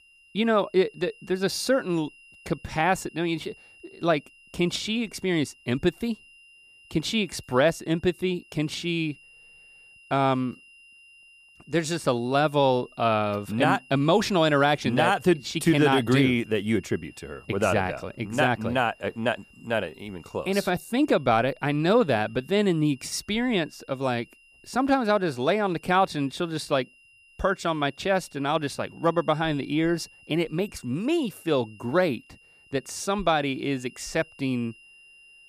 you know it, the, there's a certain capacity I mean, like can she experience empathy can she express empathy can she um, there's just a level of not, em- emotional interaction, not that to, she to cannot the degree do. that you attribute to her. Without exactly, a doubt. exactly, not not uh, not, not a, even close. And if I think about it, I know that. But then in the experience of like, sometimes I'll just lay on the couch and she'll just like perch on my chest, and I'll just like rub her behind the ears, and it makes me feel great that somebody is accepting